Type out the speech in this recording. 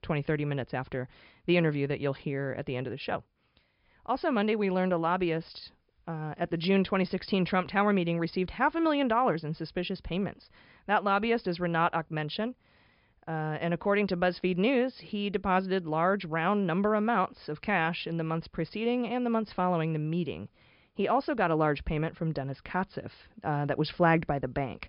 20, 30 minutes after the interview that you'll hear at the end of the show. Also, Monday, we learned a lobbyist uh, at the June 2016 Trump Tower meeting received half a million dollars in suspicious payments. That lobbyist is Renat Akmenchen. Uh, and according to BuzzFeed News, he deposited large round number amounts of cash in the months preceding and the months following the meeting. He also got a large payment from Denis Kotzeff uh, that was flagged by the bank.